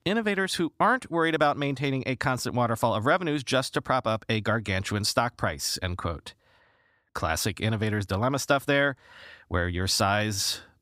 innovators who aren't worried about maintaining a constant waterfall of revenues just to prop up a gargantuan stock price. end quote. classic innovator's dilemma stuff there, where your size